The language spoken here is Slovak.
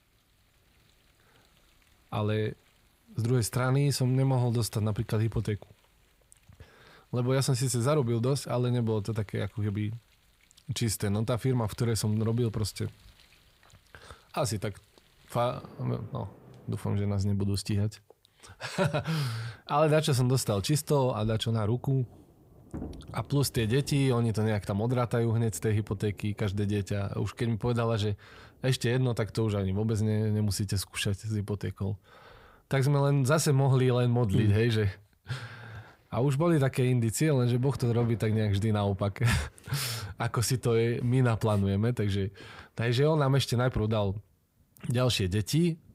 ale z druhej strany som nemohol dostať napríklad hypotéku lebo ja som síce zarobil dosť, ale nebolo to také ako keby čisté no tá firma, v ktorej som robil proste asi tak... Fa- no, dúfam, že nás nebudú stíhať. Ale dačo som dostal čisto a dačo na ruku. A plus tie deti, oni to nejak tam odrátajú hneď z tej hypotéky, každé dieťa. Už keď mi povedala, že ešte jedno, tak to už ani vôbec ne, nemusíte skúšať s hypotékou. Tak sme len zase mohli len modliť, mm. hej, že... A už boli také indicie, lenže Boh to robí tak nejak vždy naopak. ako si to je, my naplánujeme. Takže, takže on nám ešte najprv dal ďalšie deti